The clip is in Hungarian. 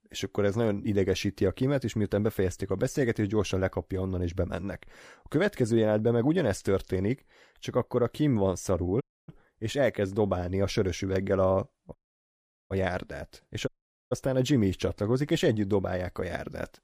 és akkor ez nagyon idegesíti a kimet, és miután befejezték a beszélgetést, gyorsan lekapja onnan, és bemennek. A következő jelenetben meg ugyanezt történik, csak akkor a kim van szarul, és elkezd dobálni a sörös a, a járdát. És aztán a Jimmy is csatlakozik, és együtt dobálják a járdát.